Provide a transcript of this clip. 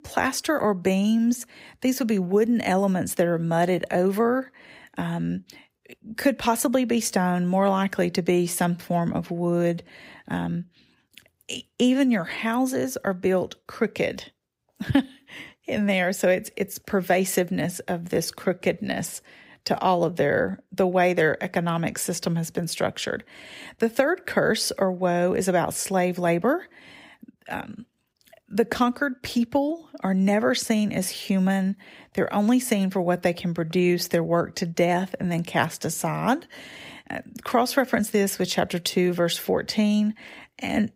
plaster or beams. These would be wooden elements that are mudded over. Um, could possibly be stone. More likely to be some form of wood. Um, e- even your houses are built crooked in there. So it's it's pervasiveness of this crookedness to all of their the way their economic system has been structured. The third curse or woe is about slave labor. Um, the conquered people are never seen as human they're only seen for what they can produce their work to death and then cast aside uh, cross reference this with chapter 2 verse 14 and